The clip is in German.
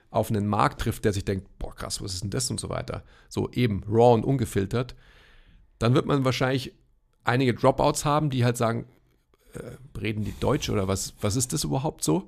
auf einen Markt trifft, der sich denkt, boah, krass, was ist denn das und so weiter. So eben RAW und ungefiltert, dann wird man wahrscheinlich einige Dropouts haben, die halt sagen, reden die Deutsche oder was, was ist das überhaupt so?